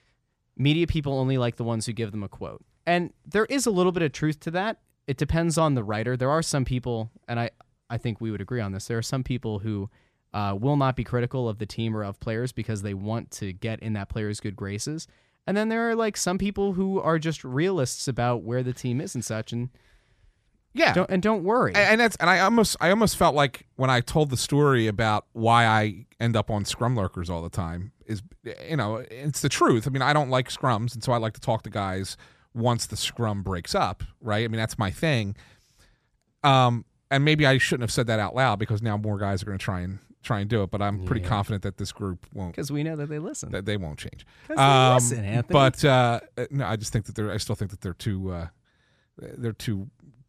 media people only like the ones who give them a quote." And there is a little bit of truth to that. It depends on the writer. There are some people, and I. I think we would agree on this. There are some people who uh, will not be critical of the team or of players because they want to get in that player's good graces. And then there are like some people who are just realists about where the team is and such. And yeah, don't, and don't worry. And, and that's, and I almost, I almost felt like when I told the story about why I end up on scrum lurkers all the time is, you know, it's the truth. I mean, I don't like scrums. And so I like to talk to guys once the scrum breaks up. Right. I mean, that's my thing. Um, and maybe I shouldn't have said that out loud because now more guys are going to try and try and do it. But I'm yeah. pretty confident that this group won't, because we know that they listen. That they won't change. Um, they listen, but uh, no, I just think that they I still think that they're too. Uh, they're too